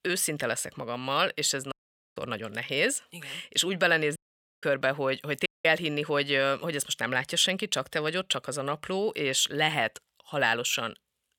őszinte leszek magammal, és ez nagyon sokszor nagyon nehéz, Igen. és úgy belenézni tükörbe, hogy hogy tényleg elhinni, hogy, hogy ezt most nem látja senki, csak te vagy ott, csak az a napló, és lehet halálosan